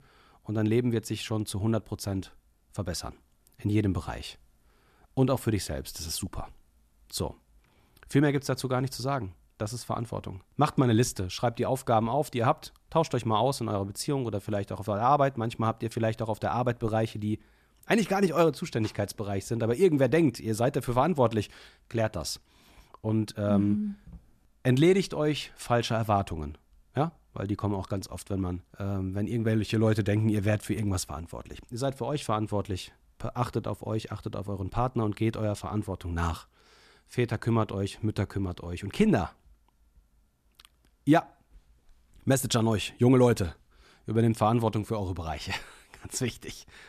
und dein Leben wird sich schon zu 100% verbessern. In jedem Bereich. Und auch für dich selbst. Das ist super. So. Viel mehr gibt es dazu gar nicht zu sagen. Das ist Verantwortung. Macht mal eine Liste. Schreibt die Aufgaben auf, die ihr habt. Tauscht euch mal aus in eurer Beziehung oder vielleicht auch auf eurer Arbeit. Manchmal habt ihr vielleicht auch auf der Arbeit Bereiche, die eigentlich gar nicht eure Zuständigkeitsbereich sind, aber irgendwer denkt, ihr seid dafür verantwortlich. Klärt das und ähm, mhm. entledigt euch falscher Erwartungen, ja, weil die kommen auch ganz oft, wenn man, ähm, wenn irgendwelche Leute denken, ihr werdet für irgendwas verantwortlich. Ihr seid für euch verantwortlich. Achtet auf euch, achtet auf euren Partner und geht eurer Verantwortung nach. Väter kümmert euch, Mütter kümmert euch und Kinder. Ja, message an euch, junge Leute, übernehmt Verantwortung für eure Bereiche. Ganz wichtig.